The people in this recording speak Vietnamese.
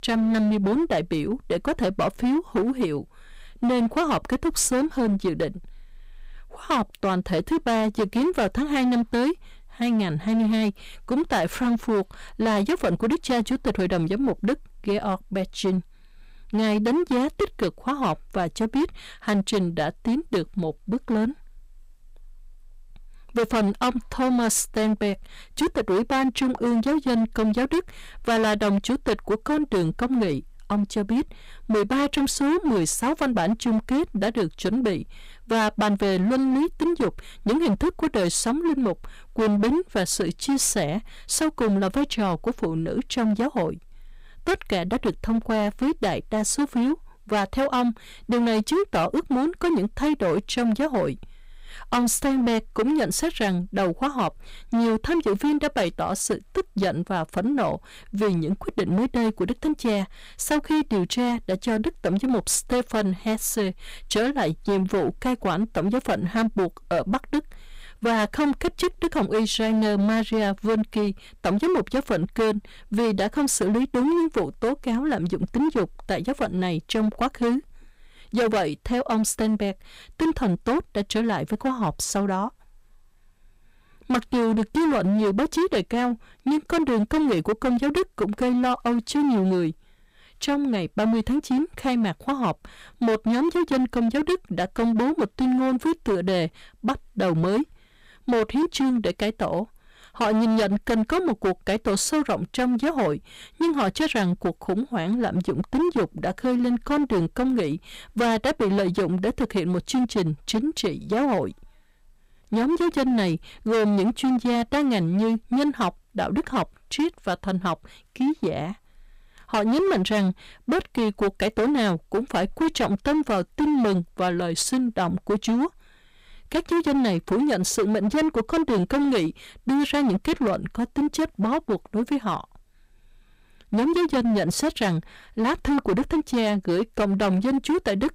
đại biểu để có thể bỏ phiếu hữu hiệu, nên khóa học kết thúc sớm hơn dự định. Khóa học toàn thể thứ ba dự kiến vào tháng 2 năm tới, 2022, cũng tại Frankfurt, là giáo phận của Đức cha Chủ tịch Hội đồng Giám mục Đức Georg Bettingen. Ngài đánh giá tích cực khóa học và cho biết hành trình đã tiến được một bước lớn. Về phần ông Thomas Stenberg, Chủ tịch Ủy ban Trung ương Giáo dân Công giáo Đức và là đồng Chủ tịch của Con đường Công nghị, ông cho biết 13 trong số 16 văn bản chung kết đã được chuẩn bị và bàn về luân lý tính dục, những hình thức của đời sống linh mục, quyền bính và sự chia sẻ, sau cùng là vai trò của phụ nữ trong giáo hội tất cả đã được thông qua với đại đa số phiếu và theo ông, điều này chứng tỏ ước muốn có những thay đổi trong giáo hội. Ông Stanberg cũng nhận xét rằng đầu khóa họp, nhiều tham dự viên đã bày tỏ sự tức giận và phẫn nộ vì những quyết định mới đây của Đức Thánh Cha, sau khi điều tra đã cho Đức Tổng giám mục Stephen Hesse trở lại nhiệm vụ cai quản tổng giáo phận Hamburg ở Bắc Đức và không cách chức Đức Hồng Y Rainer Maria Wolke, tổng giám mục giáo phận Kênh, vì đã không xử lý đúng những vụ tố cáo lạm dụng tính dục tại giáo phận này trong quá khứ. Do vậy, theo ông Steinbeck, tinh thần tốt đã trở lại với khoa họp sau đó. Mặc dù được dư luận nhiều báo chí đời cao, nhưng con đường công nghệ của công giáo đức cũng gây lo âu cho nhiều người. Trong ngày 30 tháng 9 khai mạc khóa học, một nhóm giáo dân công giáo đức đã công bố một tuyên ngôn với tựa đề Bắt đầu mới một hiến chương để cải tổ. Họ nhìn nhận cần có một cuộc cải tổ sâu rộng trong giáo hội, nhưng họ cho rằng cuộc khủng hoảng lạm dụng tính dục đã khơi lên con đường công nghị và đã bị lợi dụng để thực hiện một chương trình chính trị giáo hội. Nhóm giáo dân này gồm những chuyên gia đa ngành như nhân học, đạo đức học, triết và thần học, ký giả. Họ nhấn mạnh rằng bất kỳ cuộc cải tổ nào cũng phải quy trọng tâm vào tin mừng và lời sinh động của Chúa các giáo dân này phủ nhận sự mệnh danh của con đường công nghị đưa ra những kết luận có tính chất bó buộc đối với họ. Nhóm giáo dân nhận xét rằng lá thư của Đức Thánh Cha gửi cộng đồng dân chúa tại